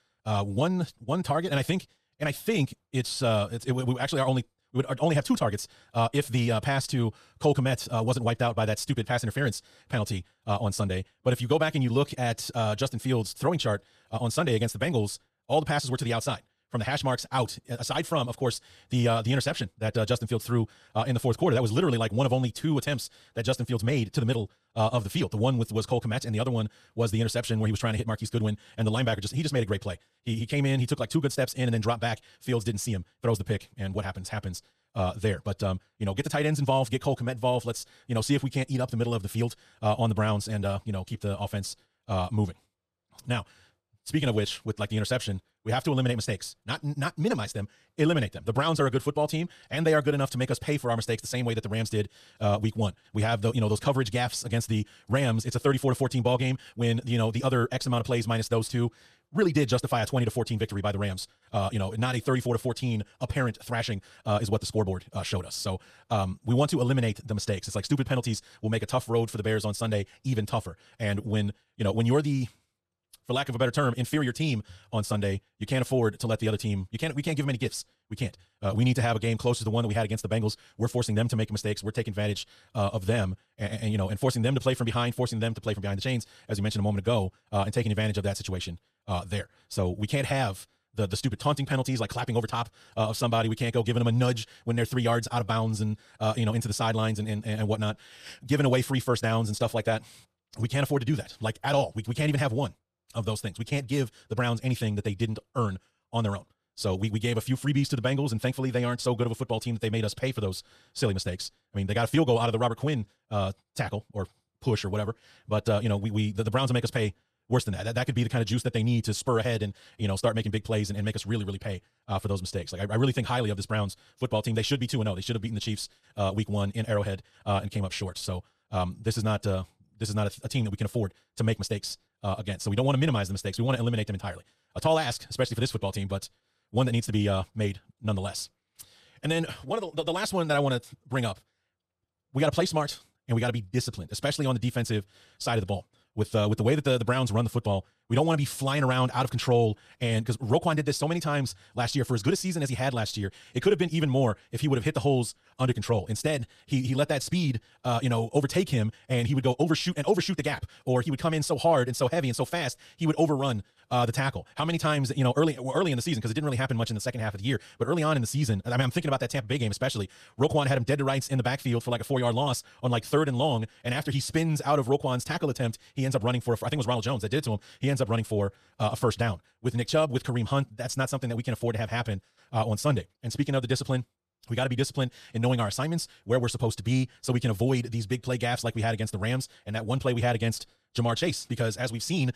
one one target, and I think, and I think. It's uh, it's it, we actually are only we would only have two targets uh, if the uh, pass to Cole Komet, uh wasn't wiped out by that stupid pass interference penalty uh, on Sunday. But if you go back and you look at uh, Justin Fields' throwing chart uh, on Sunday against the Bengals, all the passes were to the outside from the hash marks out. Aside from, of course, the uh, the interception that uh, Justin Fields threw uh in the fourth quarter. That was literally like one of only two attempts that Justin Fields made to the middle uh, of the field. The one with was Cole Komet and the other one was the interception where he was trying to hit Marquise Goodwin and the linebacker just he just made a great play. He he came in, he took like two good steps in and then dropped back. Fields didn't see him. Throws the pick and what happens happens uh there. But um you know, get the tight ends involved, get Cole Komet involved. Let's, you know, see if we can't eat up the middle of the field uh, on the Browns, and uh, you know, keep the offense uh, moving. Now, speaking of which, with like the interception, we have to eliminate mistakes, not not minimize them, eliminate them. The Browns are a good football team, and they are good enough to make us pay for our mistakes the same way that the Rams did uh, week one. We have the you know those coverage gaffes against the Rams. It's a thirty-four to fourteen ball game when you know the other X amount of plays minus those two really did justify a twenty to fourteen victory by the Rams. Uh, you know, not a thirty-four to fourteen apparent thrashing uh, is what the scoreboard uh, showed us. So um, we want to eliminate the mistakes. It's like stupid penalties will make a tough road for the Bears on Sunday even tougher. And when, you know, when you're the, for lack of a better term, inferior team, on Sunday, you can't afford to let the other team. You can't. We can't give them any gifts. We can't. Uh, we need to have a game close to the one that we had against the Bengals. We're forcing them to make mistakes. We're taking advantage uh, of them, and, and, and you know, and forcing them to play from behind, forcing them to play from behind the chains, as you mentioned a moment ago, uh, and taking advantage of that situation. Uh, there so we can't have the the stupid taunting penalties like clapping over top uh, of somebody we can't go giving them a nudge when they're three yards out of bounds and uh, you know into the sidelines and and and whatnot giving away free first downs and stuff like that we can't afford to do that like at all we, we can't even have one of those things we can't give the browns anything that they didn't earn on their own so, we, we gave a few freebies to the Bengals, and thankfully, they aren't so good of a football team that they made us pay for those silly mistakes. I mean, they got a field goal out of the Robert Quinn uh, tackle or push or whatever. But, uh, you know, we, we, the, the Browns will make us pay worse than that. that. That could be the kind of juice that they need to spur ahead and, you know, start making big plays and, and make us really, really pay. Uh, for those mistakes, like I, I really think highly of this Browns football team. They should be two and zero. They should have beaten the Chiefs, uh, week one in Arrowhead, uh, and came up short. So um, this is not uh, this is not a, th- a team that we can afford to make mistakes uh, against. So we don't want to minimize the mistakes. We want to eliminate them entirely. A tall ask, especially for this football team, but one that needs to be uh, made nonetheless. And then one of the the, the last one that I want to th- bring up, we got to play smart, and we got to be disciplined, especially on the defensive side of the ball. With uh, with the way that the the Browns run the football, we don't want to be flying around out of control. And because Roquan did this so many times last year, for as good a season as he had last year, it could have been even more if he would have hit the holes. Under control. Instead, he he let that speed, uh, you know, overtake him, and he would go overshoot and overshoot the gap, or he would come in so hard and so heavy and so fast, he would overrun uh, the tackle. How many times, you know, early early in the season? Because it didn't really happen much in the second half of the year, but early on in the season, I mean, I'm thinking about that Tampa Bay game especially. Roquan had him dead to rights in the backfield for like a four-yard loss on like third and long, and after he spins out of Roquan's tackle attempt, he ends up running for, a. I think it was Ronald Jones that did it to him, he ends up running for uh, a first down. With Nick Chubb, with Kareem Hunt, that's not something that we can afford to have happen uh, on Sunday. And speaking of the discipline... We got to be disciplined in knowing our assignments, where we're supposed to be, so we can avoid these big play gaffes like we had against the Rams and that one play we had against Jamar Chase. Because as we've seen,